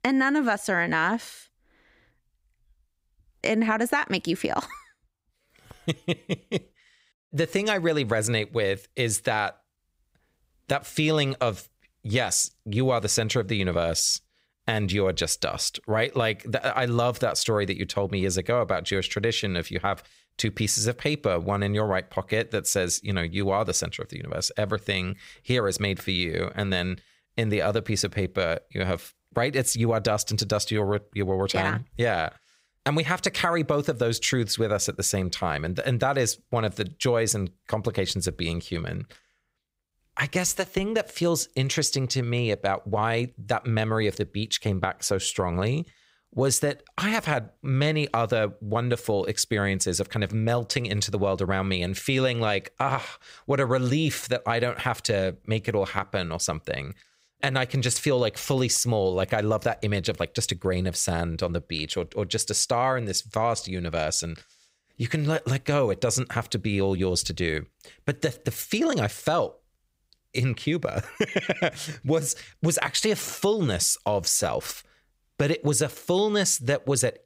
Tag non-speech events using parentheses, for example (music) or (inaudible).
and none of us are enough. And how does that make you feel? (laughs) (laughs) the thing I really resonate with is that that feeling of yes, you are the center of the universe. And you are just dust, right? Like, th- I love that story that you told me years ago about Jewish tradition. If you have two pieces of paper, one in your right pocket that says, you know, you are the center of the universe, everything here is made for you. And then in the other piece of paper, you have, right? It's you are dust, into dust you will return. Yeah. And we have to carry both of those truths with us at the same time. And, th- and that is one of the joys and complications of being human. I guess the thing that feels interesting to me about why that memory of the beach came back so strongly was that I have had many other wonderful experiences of kind of melting into the world around me and feeling like, "Ah, what a relief that I don't have to make it all happen or something. And I can just feel like fully small. like I love that image of like just a grain of sand on the beach or, or just a star in this vast universe, and you can let, let go. it doesn't have to be all yours to do. But the the feeling I felt in cuba (laughs) was was actually a fullness of self but it was a fullness that was at